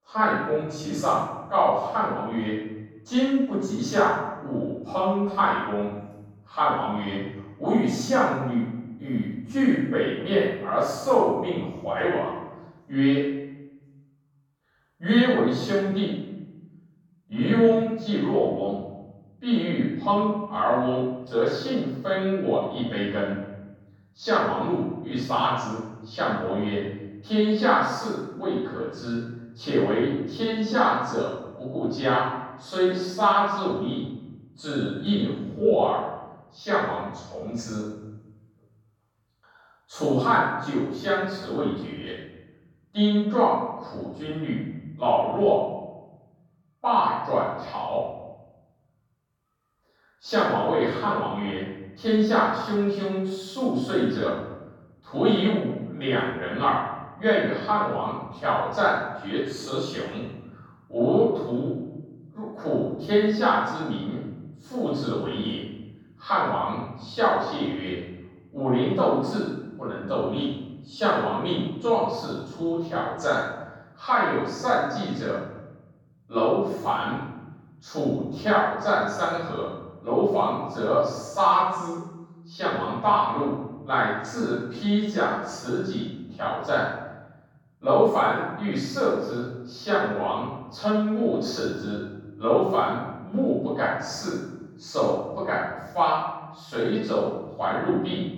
太公其上，告汉王曰：“今不及下，吾烹太公。”汉王曰：“吾与项羽与俱北面而受命，怀王曰：‘曰为兄弟，渔翁既若翁，必欲烹而翁，则幸分我一杯羹。王’”项王怒，欲杀之。项伯曰：曰天下事未可知，且为天下者不顾家，虽杀之无益，只亦祸耳。项王从之。楚汉久相持未决，丁壮苦军旅，老弱罢转朝。项王谓汉王曰：“天下汹汹数岁者，徒以吾两人耳。”愿与汉王挑战，决雌雄。吾徒苦天下之民，父子为也。汉王笑谢曰：“武林斗智，不能斗力。”项王令壮士出挑战，汉有善骑者楼烦，楚挑战三河，楼烦则杀之。项王大怒，乃自披甲持戟挑战。楼樊欲射之，项王瞋目叱之。楼樊目不敢视，手不敢发，随走还入壁